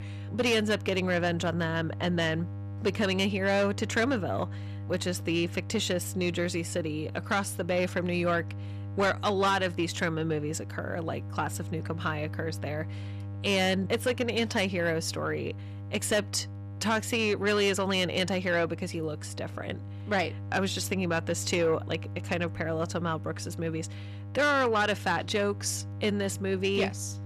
but he ends up getting revenge on them and then Becoming a hero to Tromaville, which is the fictitious New Jersey city across the bay from New York, where a lot of these trauma movies occur, like Class of Newcomb High occurs there. And it's like an anti hero story, except Toxie really is only an anti hero because he looks different. Right. I was just thinking about this too, like it kind of parallels to Mal Brooks's movies. There are a lot of fat jokes in this movie. Yes.